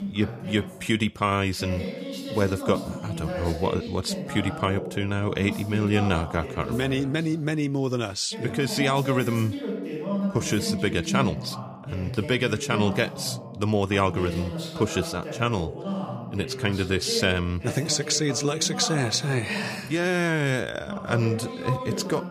your, your PewDiePies and where they've got. I don't know what what's PewDiePie up to now. Eighty million. No, I can't remember. Many, many, many more than us. Yeah. Because the algorithm pushes the bigger channels and the bigger the channel gets, the more the algorithm pushes that channel. And it's kind of this, um, I think it succeeds like success. Hey, eh? yeah. And it's got